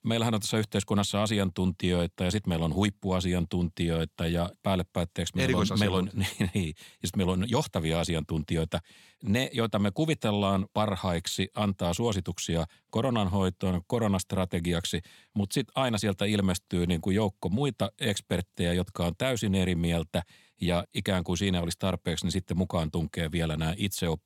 Meillähän on tässä yhteiskunnassa asiantuntijoita ja sitten meillä on huippuasiantuntijoita ja päälle päätteeksi meillä on, meillä, on, niin, ja sit meillä on johtavia asiantuntijoita. Ne, joita me kuvitellaan parhaiksi, antaa suosituksia koronanhoitoon, koronastrategiaksi, mutta sitten aina sieltä ilmestyy niin kuin joukko muita eksperttejä, jotka on täysin eri mieltä ja ikään kuin siinä olisi tarpeeksi, niin sitten mukaan tunkee vielä nämä